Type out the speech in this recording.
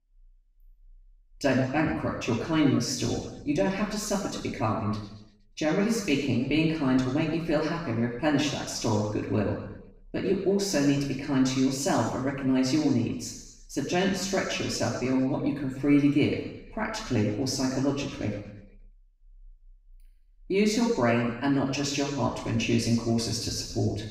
Don't bankrupt your kindness store. You don't have to suffer to be kind generally speaking, being kind will make you feel happy and replenish that store of goodwill. but you also need to be kind to yourself and recognize your needs. so don't stretch yourself beyond what you can freely give, practically or psychologically. use your brain and not just your heart when choosing causes to support.